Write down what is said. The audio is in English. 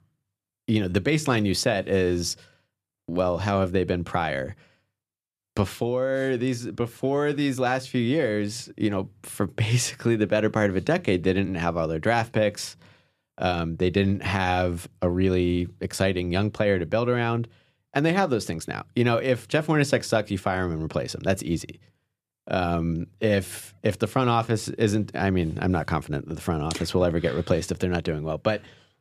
You know the baseline you set is, well, how have they been prior? Before these, before these last few years, you know, for basically the better part of a decade, they didn't have all their draft picks, um, they didn't have a really exciting young player to build around, and they have those things now. You know, if Jeff Wernersek sucks, you fire him and replace him. That's easy. Um, if if the front office isn't, I mean, I'm not confident that the front office will ever get replaced if they're not doing well, but.